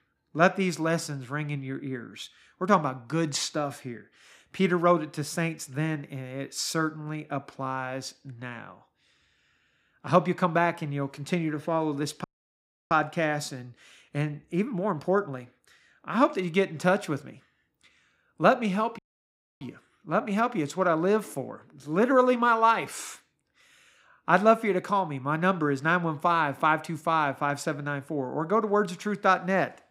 let these lessons ring in your ears we're talking about good stuff here Peter wrote it to saints then, and it certainly applies now. I hope you come back and you'll continue to follow this podcast. And, and even more importantly, I hope that you get in touch with me. Let me help you. Let me help you. It's what I live for. It's literally my life. I'd love for you to call me. My number is 915 525 5794 or go to wordsoftruth.net.